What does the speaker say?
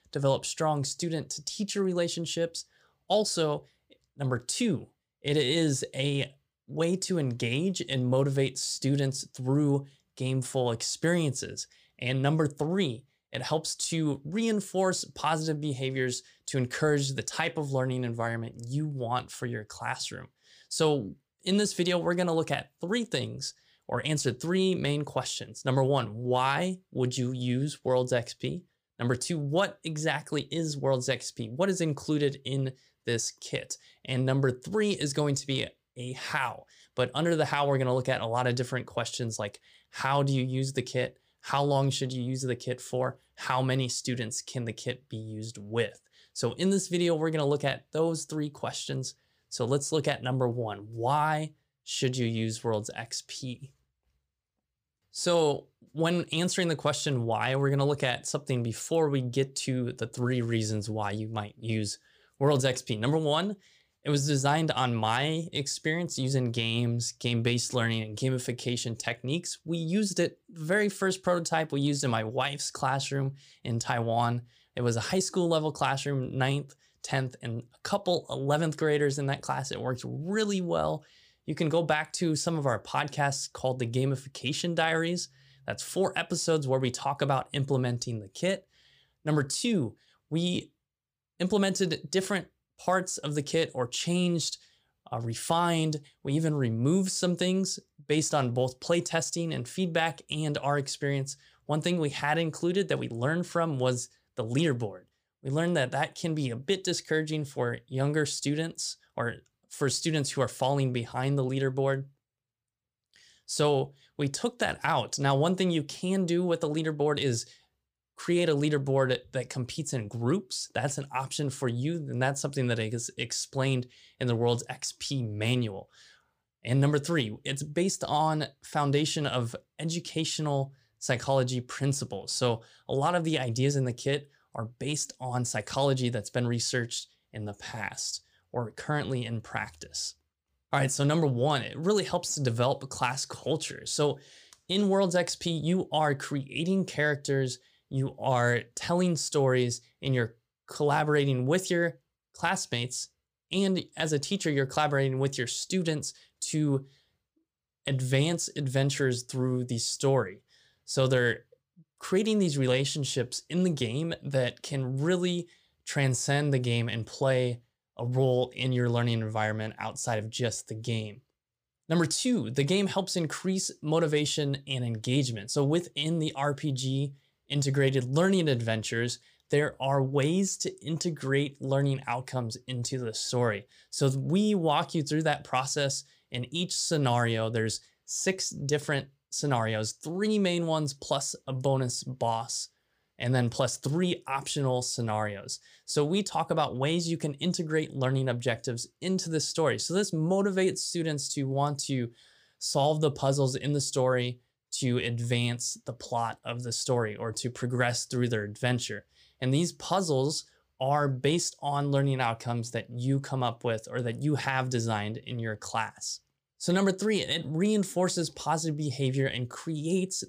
develop strong student to teacher relationships. Also, number two, it is a way to engage and motivate students through gameful experiences. And number three, it helps to reinforce positive behaviors to encourage the type of learning environment you want for your classroom. So, in this video, we're gonna look at three things or answer three main questions. Number one, why would you use World's XP? Number two, what exactly is World's XP? What is included in this kit? And number three is going to be a how. But under the how, we're gonna look at a lot of different questions like how do you use the kit? How long should you use the kit for? How many students can the kit be used with? So, in this video, we're gonna look at those three questions. So, let's look at number one why should you use World's XP? So, when answering the question why, we're gonna look at something before we get to the three reasons why you might use World's XP. Number one, it was designed on my experience using games, game based learning, and gamification techniques. We used it very first prototype we used in my wife's classroom in Taiwan. It was a high school level classroom, ninth, 10th, and a couple 11th graders in that class. It worked really well. You can go back to some of our podcasts called The Gamification Diaries. That's four episodes where we talk about implementing the kit. Number two, we implemented different Parts of the kit or changed, uh, refined. We even removed some things based on both play testing and feedback and our experience. One thing we had included that we learned from was the leaderboard. We learned that that can be a bit discouraging for younger students or for students who are falling behind the leaderboard. So we took that out. Now, one thing you can do with the leaderboard is create a leaderboard that competes in groups that's an option for you and that's something that is explained in the world's xp manual and number three it's based on foundation of educational psychology principles so a lot of the ideas in the kit are based on psychology that's been researched in the past or currently in practice all right so number one it really helps to develop class culture so in world's xp you are creating characters you are telling stories and you're collaborating with your classmates. And as a teacher, you're collaborating with your students to advance adventures through the story. So they're creating these relationships in the game that can really transcend the game and play a role in your learning environment outside of just the game. Number two, the game helps increase motivation and engagement. So within the RPG, Integrated learning adventures, there are ways to integrate learning outcomes into the story. So, we walk you through that process in each scenario. There's six different scenarios three main ones, plus a bonus boss, and then plus three optional scenarios. So, we talk about ways you can integrate learning objectives into the story. So, this motivates students to want to solve the puzzles in the story. To advance the plot of the story or to progress through their adventure. And these puzzles are based on learning outcomes that you come up with or that you have designed in your class. So, number three, it reinforces positive behavior and creates